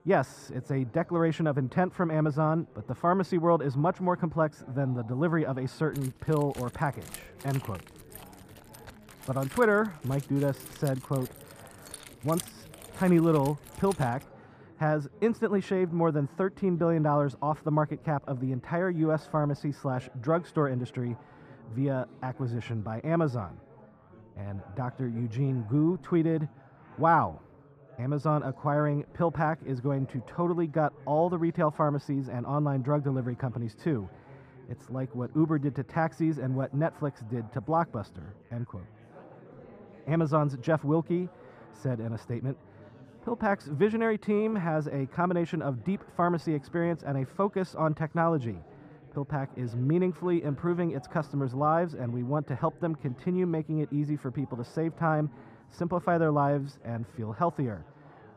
Yes, it's a declaration of intent from Amazon, but the pharmacy world is much more complex than the delivery of a certain pill or package, end quote but on twitter, mike dudas said, quote, once tiny little pillpack has instantly shaved more than $13 billion off the market cap of the entire u.s. pharmacy slash drugstore industry via acquisition by amazon. and dr. eugene gu tweeted, wow, amazon acquiring pillpack is going to totally gut all the retail pharmacies and online drug delivery companies too. it's like what uber did to taxis and what netflix did to blockbuster. end quote. Amazon's Jeff Wilkie said in a statement, PillPack's visionary team has a combination of deep pharmacy experience and a focus on technology. PillPack is meaningfully improving its customers' lives, and we want to help them continue making it easy for people to save time, simplify their lives, and feel healthier.